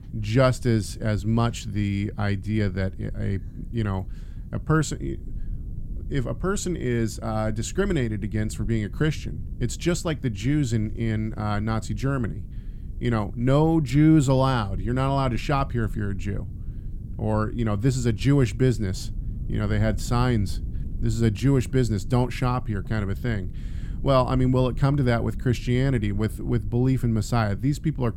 just as, as much the idea that a, you know, a person if a person is uh, discriminated against for being a Christian, it's just like the Jews in, in uh, Nazi Germany you know no jews allowed you're not allowed to shop here if you're a jew or you know this is a jewish business you know they had signs this is a jewish business don't shop here kind of a thing well i mean will it come to that with christianity with, with belief in messiah these people